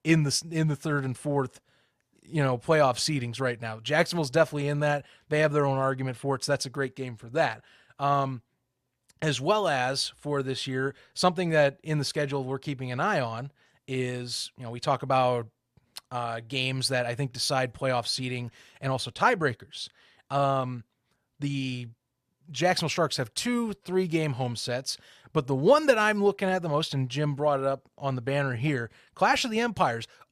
in the in the third and fourth, you know, playoff seedings right now. Jacksonville's definitely in that. They have their own argument for it. So that's a great game for that. Um as well as for this year something that in the schedule we're keeping an eye on is you know we talk about uh, games that I think decide playoff seating and also tiebreakers um, the Jacksonville sharks have two three game home sets but the one that I'm looking at the most and Jim brought it up on the banner here Clash of the Empires